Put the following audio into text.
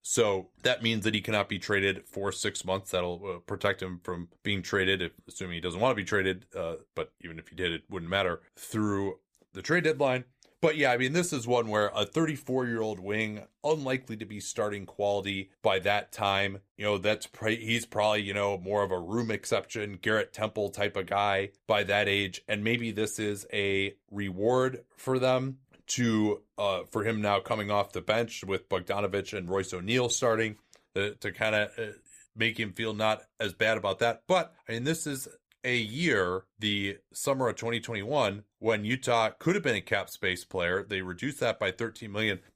So that means that he cannot be traded for six months. That'll uh, protect him from being traded, if, assuming he doesn't want to be traded. Uh, but even if he did, it wouldn't matter through the trade deadline. But yeah, I mean, this is one where a 34-year-old wing, unlikely to be starting quality by that time, you know, that's pr- he's probably you know more of a room exception, Garrett Temple type of guy by that age, and maybe this is a reward for them to uh for him now coming off the bench with Bogdanovich and Royce O'Neill starting to, to kind of make him feel not as bad about that. But I mean, this is. A year, the summer of 2021, when Utah could have been a cap space player, they reduced that by 13 million.